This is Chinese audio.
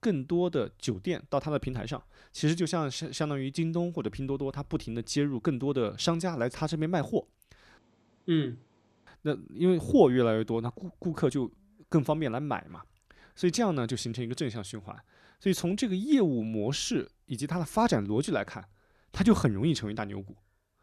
更多的酒店到它的平台上，其实就像相相当于京东或者拼多多，它不停地接入更多的商家来他这边卖货。嗯，那因为货越来越多，那顾顾客就更方便来买嘛，所以这样呢就形成一个正向循环。所以从这个业务模式以及它的发展逻辑来看，它就很容易成为大牛股